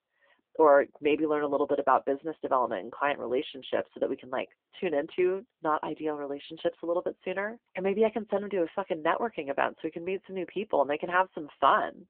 Or maybe learn a little bit about business development and client relationships so that we can like tune into not ideal relationships a little bit sooner. Or maybe I can send them to a fucking networking event so we can meet some new people and they can have some fun